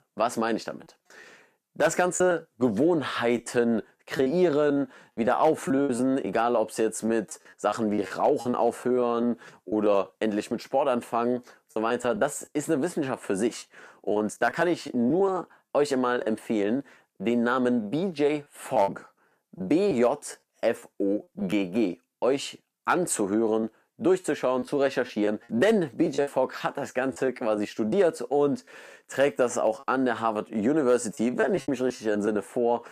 Was meine ich damit? Das ganze Gewohnheiten kreieren, wieder auflösen, egal ob es jetzt mit Sachen wie Rauchen aufhören oder endlich mit Sport anfangen und so weiter, das ist eine Wissenschaft für sich. Und da kann ich nur euch einmal empfehlen, den Namen BJ Fogg, B-J-F-O-G-G, euch anzuhören, Durchzuschauen, zu recherchieren. Denn BJ Fogg hat das Ganze quasi studiert und trägt das auch an der Harvard University, wenn ich mich richtig entsinne, vor